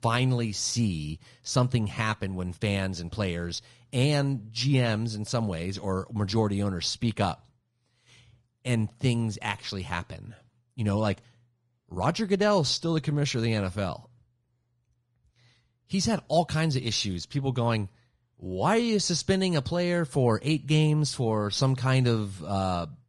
finally see something happen when fans and players and GMs in some ways or majority owners speak up and things actually happen. You know, like Roger Goodell is still the commissioner of the NFL. He's had all kinds of issues. People going, Why are you suspending a player for eight games for some kind of uh,